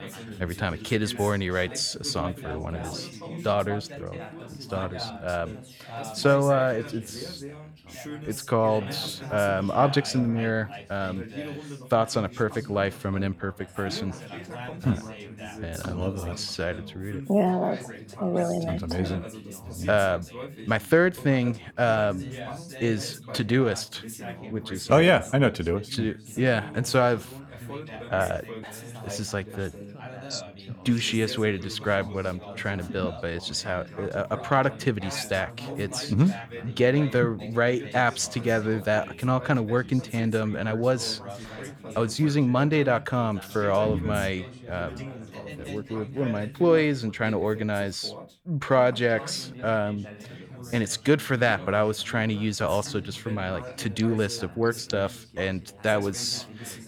Every time a kid is born, he writes a song for one of his daughters. they all his daughters. Um, so uh, it's it's it's called um, objects in the mirror, um, thoughts on a perfect life from an imperfect person. Hmm. Uh, and I'm I love that I'm excited to read it. Yeah, that's a really Sounds nice. amazing. Uh, my third thing uh, is to doist, which is uh, Oh yeah, I know Todoist. to do- Yeah. And so I've uh, this is like the douchiest way to describe what i'm trying to build but it's just how a productivity stack it's mm-hmm. getting the right apps together that can all kind of work in tandem and i was i was using monday.com for all mm-hmm. of my um, I work with one of my employees and trying to organize projects um, and it's good for that but i was trying to use it also just for my like to-do list of work stuff and that was